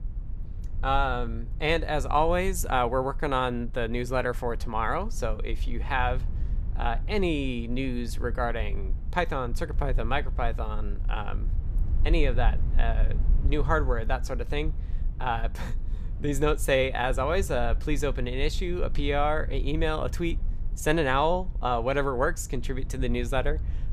and as always, uh, we're working on the newsletter for tomorrow. So if you have uh, any news regarding Python, CircuitPython, MicroPython, um, any of that uh, new hardware, that sort of thing, uh these notes say, as always, uh, please open an issue, a PR, an email, a tweet, send an owl, uh, whatever works, contribute to the newsletter.